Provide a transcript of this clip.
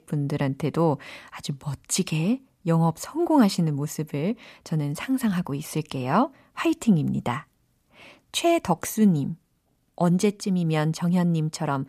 아주 멋지게 영업 성공하시는 모습을 저는 상상하고 있을게요. 화이팅입니다. 최덕수님, 언제쯤이면 정현님처럼